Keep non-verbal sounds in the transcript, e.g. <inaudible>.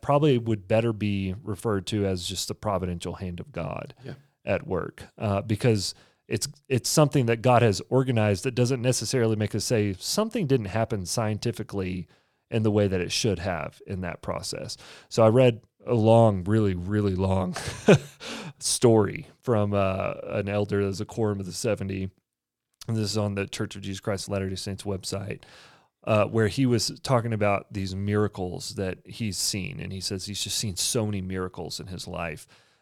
probably would better be referred to as just the providential hand of God yeah. at work uh, because it's it's something that God has organized that doesn't necessarily make us say something didn't happen scientifically in the way that it should have in that process. so I read. A long, really, really long <laughs> story from uh, an elder that a quorum of the 70. And this is on the Church of Jesus Christ Latter day Saints website, uh, where he was talking about these miracles that he's seen. And he says he's just seen so many miracles in his life